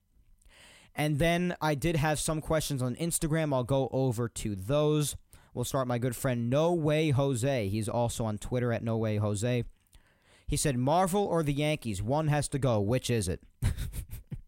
And then I did have some questions on Instagram. I'll go over to those. We'll start my good friend, No Way Jose. He's also on Twitter at No Way Jose. He said, Marvel or the Yankees? One has to go. Which is it?